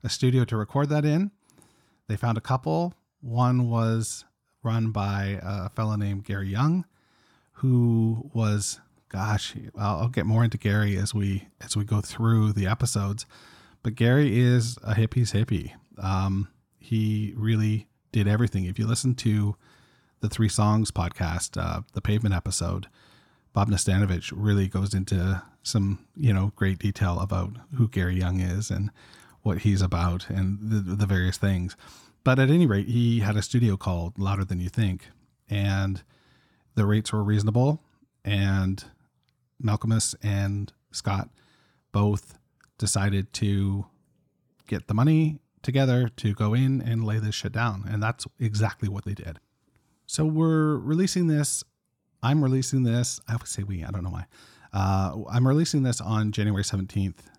a studio to record that in. They found a couple. One was run by a fellow named Gary Young, who was Gosh, I'll get more into Gary as we as we go through the episodes, but Gary is a hippie's hippie. Um, he really did everything. If you listen to the Three Songs podcast, uh, the Pavement episode, Bob Nastanovich really goes into some you know great detail about who Gary Young is and what he's about and the, the various things. But at any rate, he had a studio called Louder Than You Think, and the rates were reasonable and. Malcolmus and Scott both decided to get the money together to go in and lay this shit down. And that's exactly what they did. So we're releasing this. I'm releasing this. I would say we, I don't know why. Uh, I'm releasing this on January 17th,